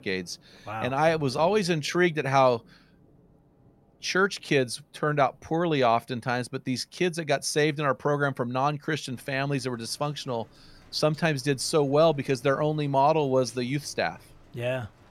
wow. and I was always intrigued at how church kids turned out poorly oftentimes. But these kids that got saved in our program from non-Christian families that were dysfunctional sometimes did so well because their only model was the youth staff. Yeah.